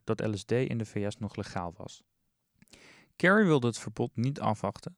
dat LSD in de VS nog legaal was. Kerry wilde het verbod niet afwachten